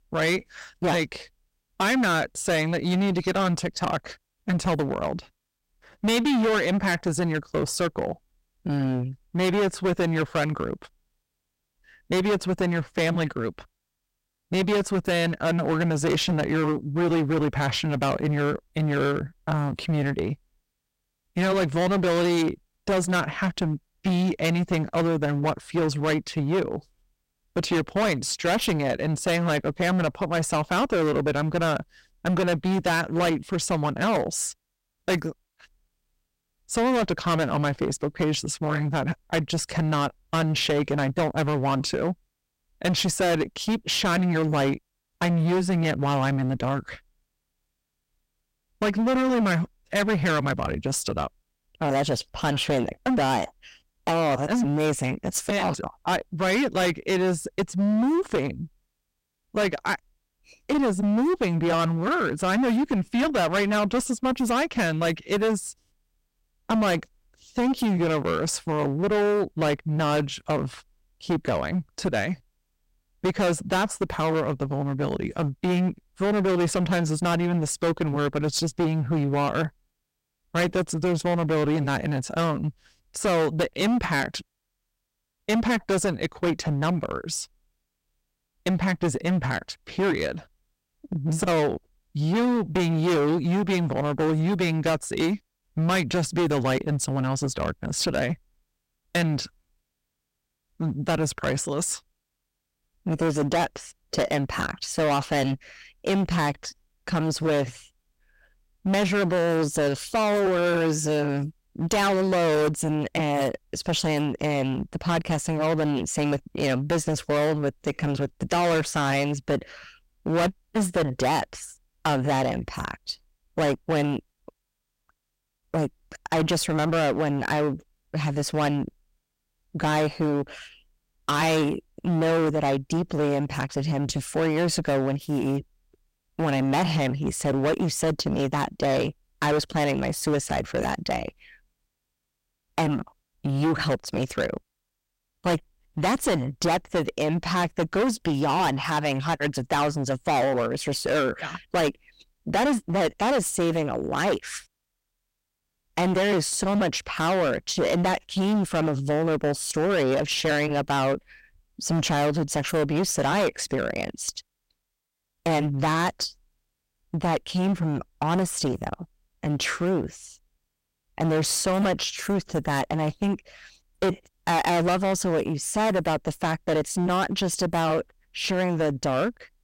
right? Yeah. Like, I'm not saying that you need to get on TikTok and tell the world. Maybe your impact is in your close circle. Mm. Maybe it's within your friend group. Maybe it's within your family group maybe it's within an organization that you're really really passionate about in your in your uh, community you know like vulnerability does not have to be anything other than what feels right to you but to your point stretching it and saying like okay i'm going to put myself out there a little bit i'm going to i'm going to be that light for someone else like someone left a comment on my facebook page this morning that i just cannot unshake and i don't ever want to and she said, "Keep shining your light. I'm using it while I'm in the dark. Like literally, my every hair on my body just stood up. Oh, that just punched me in the gut. Oh, that's and, amazing. That's fantastic. Right? Like it is. It's moving. Like I, it is moving beyond words. I know you can feel that right now just as much as I can. Like it is. I'm like, thank you, universe, for a little like nudge of keep going today." because that's the power of the vulnerability of being vulnerability sometimes is not even the spoken word but it's just being who you are right that's there's vulnerability in that in its own so the impact impact doesn't equate to numbers impact is impact period mm-hmm. so you being you you being vulnerable you being gutsy might just be the light in someone else's darkness today and that is priceless there's a depth to impact so often impact comes with measurables of followers of downloads and uh, especially in in the podcasting world and same with you know business world with it comes with the dollar signs but what is the depth of that impact like when like i just remember when i have this one guy who i Know that I deeply impacted him to four years ago when he, when I met him, he said, What you said to me that day, I was planning my suicide for that day. And you helped me through. Like, that's a depth of impact that goes beyond having hundreds of thousands of followers or, or yeah. like, that is that, that is saving a life. And there is so much power to, and that came from a vulnerable story of sharing about some childhood sexual abuse that i experienced and that that came from honesty though and truth and there's so much truth to that and i think it i love also what you said about the fact that it's not just about sharing the dark